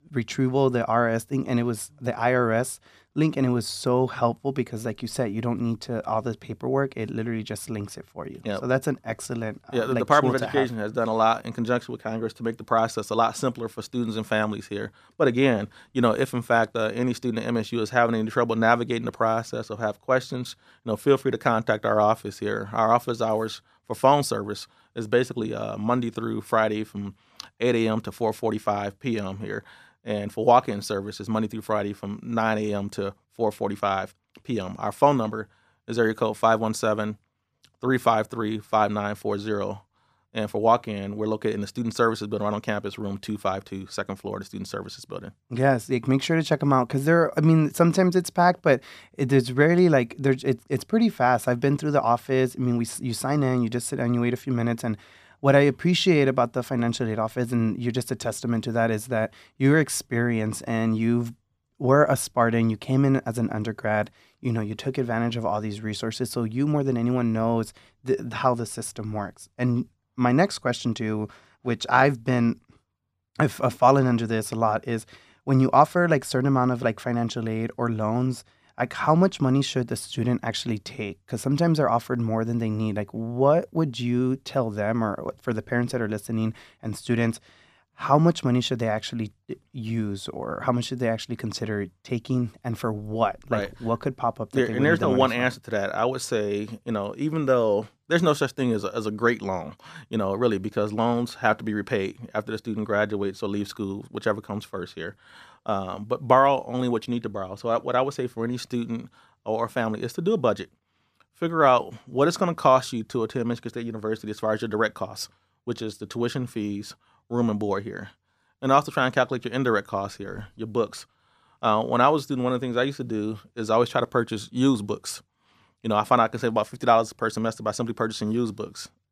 Retrieval the IRS thing, and it was the IRS link, and it was so helpful because, like you said, you don't need to all this paperwork. It literally just links it for you. Yeah. so that's an excellent. Yeah, like, the Department of Education has done a lot in conjunction with Congress to make the process a lot simpler for students and families here. But again, you know, if in fact uh, any student at MSU is having any trouble navigating the process or have questions, you know, feel free to contact our office here. Our office hours for phone service is basically uh, Monday through Friday from 8 a.m. to 4 45 p.m. here. And for walk-in services, Monday through Friday from 9 a.m. to 4.45 p.m. Our phone number is area code 517-353-5940. And for walk-in, we're located in the student services building right on campus, room 252, second floor of the student services building. Yes, like make sure to check them out because they're, I mean, sometimes it's packed, but it's rarely like, there's, it, it's pretty fast. I've been through the office. I mean, we you sign in, you just sit down, you wait a few minutes and... What I appreciate about the financial aid office, and you're just a testament to that, is that your experience and you've were a Spartan. You came in as an undergrad. You know, you took advantage of all these resources. So you more than anyone knows the, how the system works. And my next question to, you, which I've been, I've, I've fallen under this a lot, is when you offer like certain amount of like financial aid or loans. Like, how much money should the student actually take? Because sometimes they're offered more than they need. Like, what would you tell them, or for the parents that are listening and students, how much money should they actually use, or how much should they actually consider taking, and for what? Like, right. what could pop up there? And there's no the one answer to that. I would say, you know, even though there's no such thing as a, as a great loan, you know, really, because loans have to be repaid after the student graduates or leaves school, whichever comes first here. Um, but borrow only what you need to borrow. So I, what I would say for any student or family is to do a budget. Figure out what it's going to cost you to attend Michigan State University as far as your direct costs, which is the tuition fees, room and board here, and also try and calculate your indirect costs here, your books. Uh, when I was a student, one of the things I used to do is always try to purchase used books. You know, I found out I could save about fifty dollars per semester by simply purchasing used books.